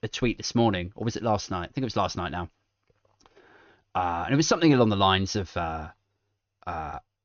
a tweet this morning, or was it last night? I think it was last night now. Uh, and it was something along the lines of, uh, uh,